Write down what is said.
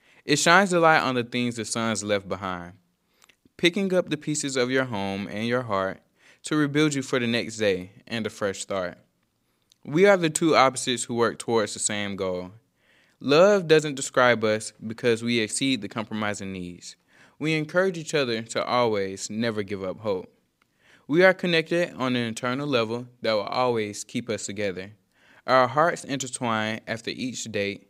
it shines a light on the things the sun's left behind picking up the pieces of your home and your heart to rebuild you for the next day and a fresh start. we are the two opposites who work towards the same goal love doesn't describe us because we exceed the compromising needs we encourage each other to always never give up hope. We are connected on an internal level that will always keep us together. Our hearts intertwine after each date,